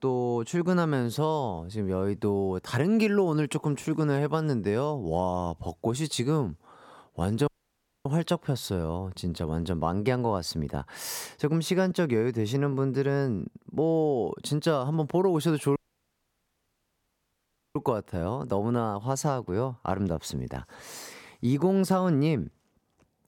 출근하면서 지금 여의도 다른 길로 오늘 조금 출근을 해봤는데요. 와, 벚꽃이 지금 완전 활짝 폈어요. 진짜 완전 만개한 것 같습니다. 조금 시간적 여유 되시는 분들은 뭐, 진짜 한번 보러 오셔도 좋을 것 같아요. 너무나 화사하고요. 아름답습니다. 204원님,